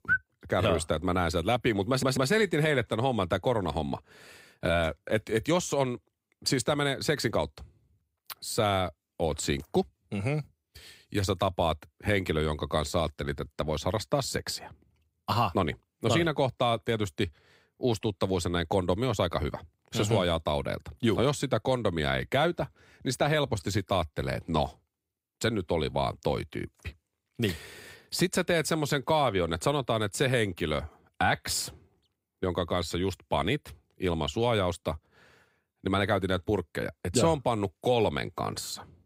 kärrystä, Joo. että mä näen sieltä läpi. Mutta mä selitin heille tämän homman, tämä koronahomma. Äh, että et jos on, siis tämmöinen seksin kautta. Sä oot sinkku. Mm-hmm. Ja sä tapaat henkilö, jonka kanssa ajattelit, että voisi harrastaa seksiä. Aha. Noniin. No Toi. siinä kohtaa tietysti uusi tuttavuus ja näin kondomi on aika hyvä. Se suojaa taudeilta. Juh. No, jos sitä kondomia ei käytä, niin sitä helposti sit ajattelee, että no, se nyt oli vaan toi tyyppi. Niin. Sitten sä teet semmoisen kaavion, että sanotaan, että se henkilö X, jonka kanssa just panit ilman suojausta, niin mä käytin näitä purkkeja. Että jaa. se on pannut kolmen kanssa.